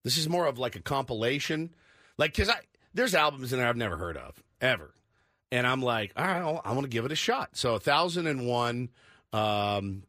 this is more of like a compilation like, cuz I there's albums in there I've never heard of ever. And I'm like, "All right, well, I want to give it a shot." So, 1001 um,